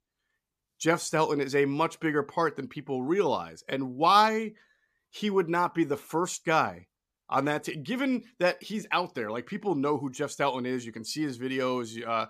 Jeff Stelton is a much bigger part than people realize. And why he would not be the first guy on that. T- given that he's out there, like people know who Jeff Stelton is, you can see his videos uh,